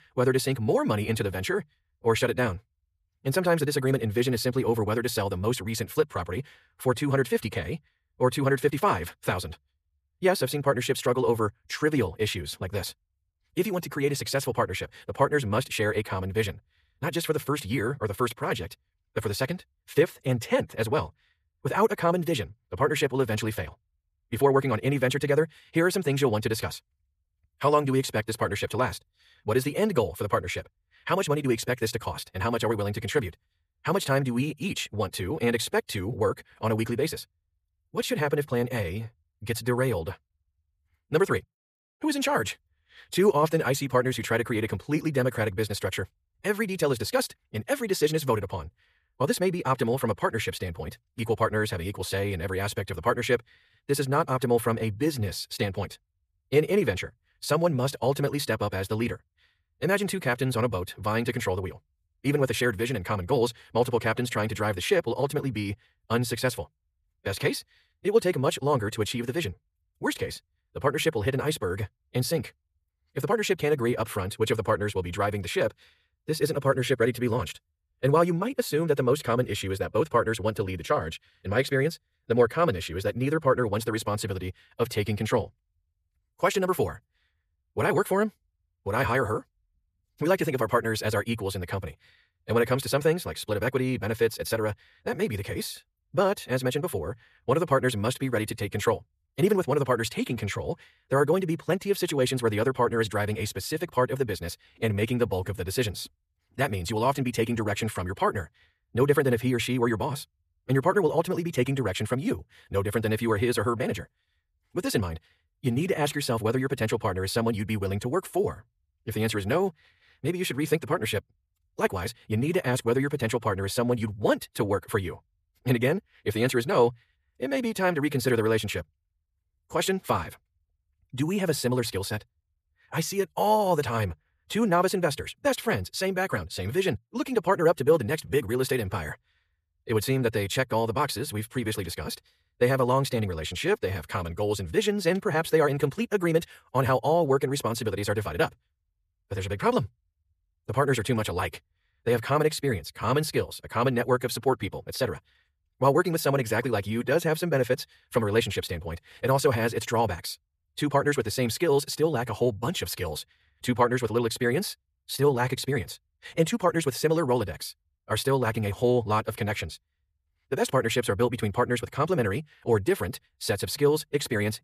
whether to sink more money into the venture or shut it down. And sometimes the disagreement in vision is simply over whether to sell the most recent flip property for 250k or 255,000. Yes, I've seen partnerships struggle over trivial issues like this. If you want to create a successful partnership, the partners must share a common vision, not just for the first year or the first project, but for the second, fifth, and tenth as well. Without a common vision, the partnership will eventually fail. Before working on any venture together, here are some things you'll want to discuss How long do we expect this partnership to last? What is the end goal for the partnership? How much money do we expect this to cost, and how much are we willing to contribute? How much time do we each want to and expect to work on a weekly basis? What should happen if Plan A gets derailed? Number three, who is in charge? Too often, I see partners who try to create a completely democratic business structure. Every detail is discussed, and every decision is voted upon. While this may be optimal from a partnership standpoint, equal partners having equal say in every aspect of the partnership, this is not optimal from a business standpoint. In any venture, someone must ultimately step up as the leader. Imagine two captains on a boat vying to control the wheel. Even with a shared vision and common goals, multiple captains trying to drive the ship will ultimately be unsuccessful. Best case? It will take much longer to achieve the vision. Worst case, the partnership will hit an iceberg and sink. If the partnership can't agree up front which of the partners will be driving the ship, this isn't a partnership ready to be launched. And while you might assume that the most common issue is that both partners want to lead the charge, in my experience, the more common issue is that neither partner wants the responsibility of taking control. Question number 4. Would I work for him? Would I hire her? We like to think of our partners as our equals in the company. And when it comes to some things, like split of equity, benefits, etc., that may be the case. But, as mentioned before, one of the partners must be ready to take control. And even with one of the partners taking control, there are going to be plenty of situations where the other partner is driving a specific part of the business and making the bulk of the decisions. That means you will often be taking direction from your partner, no different than if he or she were your boss. And your partner will ultimately be taking direction from you, no different than if you were his or her manager. With this in mind, you need to ask yourself whether your potential partner is someone you'd be willing to work for. If the answer is no, maybe you should rethink the partnership. Likewise, you need to ask whether your potential partner is someone you'd want to work for you. And again, if the answer is no, it may be time to reconsider the relationship. Question 5 Do we have a similar skill set? I see it all the time. Two novice investors, best friends, same background, same vision, looking to partner up to build the next big real estate empire. It would seem that they check all the boxes we've previously discussed. They have a long standing relationship, they have common goals and visions, and perhaps they are in complete agreement on how all work and responsibilities are divided up. But there's a big problem the partners are too much alike. They have common experience, common skills, a common network of support people, etc. While working with someone exactly like you does have some benefits from a relationship standpoint, it also has its drawbacks. Two partners with the same skills still lack a whole bunch of skills. Two partners with little experience still lack experience. And two partners with similar Rolodex are still lacking a whole lot of connections. The best partnerships are built between partners with complementary or different sets of skills, experience,